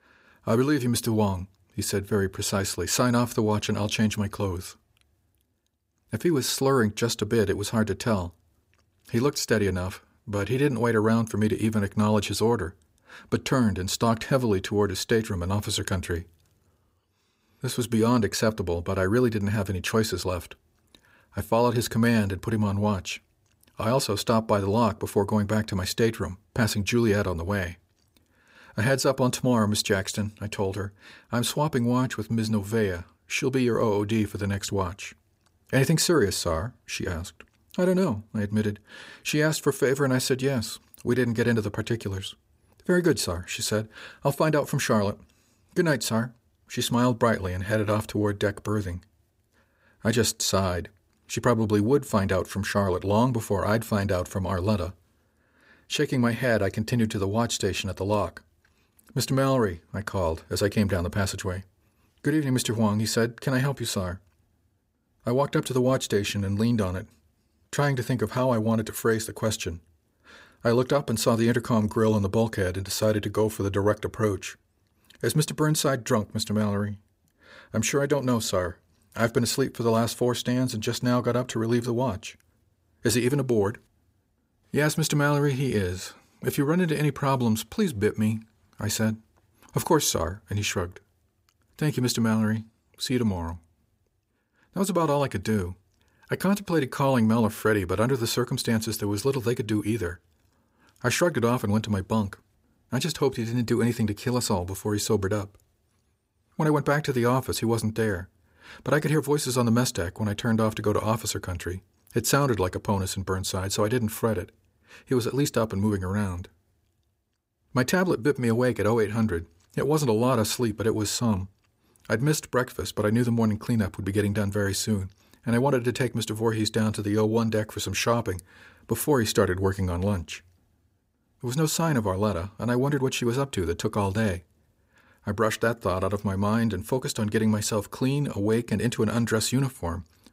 I believe you, Mr. Wong, he said very precisely. Sign off the watch, and I'll change my clothes. If he was slurring just a bit, it was hard to tell- he looked steady enough, but he didn't wait around for me to even acknowledge his order, but turned and stalked heavily toward his stateroom and officer country. This was beyond acceptable, but I really didn't have any choices left. I followed his command and put him on watch. I also stopped by the lock before going back to my stateroom, passing Juliet on the way. A heads up on tomorrow, Miss Jackson, I told her. I'm swapping watch with Miss Novea. She'll be your OOD for the next watch. Anything serious, sir? she asked. I don't know. I admitted. She asked for favor, and I said yes. We didn't get into the particulars. Very good, sir. She said, "I'll find out from Charlotte." Good night, sir. She smiled brightly and headed off toward deck berthing. I just sighed. She probably would find out from Charlotte long before I'd find out from Arletta. Shaking my head, I continued to the watch station at the lock. Mister Mallory, I called as I came down the passageway. Good evening, Mister Huang. He said, "Can I help you, sir?" I walked up to the watch station and leaned on it trying to think of how i wanted to phrase the question, i looked up and saw the intercom grill on the bulkhead and decided to go for the direct approach. "is mr. burnside drunk, mr. mallory?" "i'm sure i don't know, sir. i've been asleep for the last four stands and just now got up to relieve the watch." "is he even aboard?" "yes, mr. mallory, he is. if you run into any problems, please bit me," i said. "of course, sir," and he shrugged. "thank you, mr. mallory. see you tomorrow." that was about all i could do i contemplated calling Mel or freddy, but under the circumstances there was little they could do either. i shrugged it off and went to my bunk. i just hoped he didn't do anything to kill us all before he sobered up. when i went back to the office he wasn't there. but i could hear voices on the mess deck when i turned off to go to officer country. it sounded like a ponis in burnside, so i didn't fret it. he was at least up and moving around. my tablet bit me awake at 0800. it wasn't a lot of sleep, but it was some. i'd missed breakfast, but i knew the morning cleanup would be getting done very soon and I wanted to take Mr. Voorhees down to the O-1 deck for some shopping before he started working on lunch. There was no sign of Arletta, and I wondered what she was up to that took all day. I brushed that thought out of my mind and focused on getting myself clean, awake, and into an undress uniform